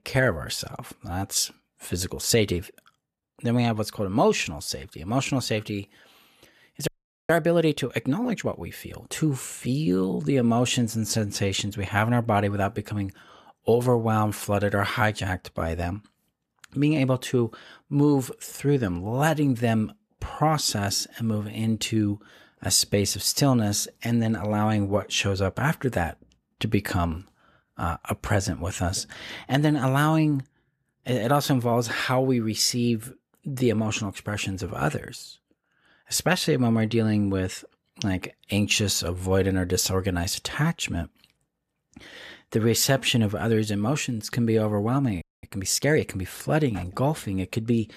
care of ourselves. That's Physical safety. Then we have what's called emotional safety. Emotional safety is our ability to acknowledge what we feel, to feel the emotions and sensations we have in our body without becoming overwhelmed, flooded, or hijacked by them. Being able to move through them, letting them process and move into a space of stillness, and then allowing what shows up after that to become uh, a present with us. And then allowing it also involves how we receive the emotional expressions of others, especially when we're dealing with like anxious, avoidant or disorganized attachment. the reception of others' emotions can be overwhelming. It can be scary. It can be flooding, engulfing. It could be